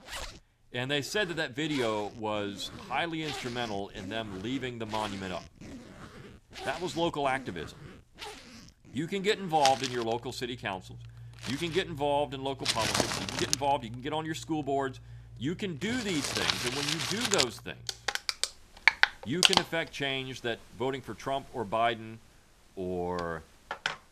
And they said that that video was highly instrumental in them leaving the monument up. That was local activism. You can get involved in your local city councils. You can get involved in local politics. You can get involved. You can get on your school boards. You can do these things, and when you do those things, you can affect change. That voting for Trump or Biden, or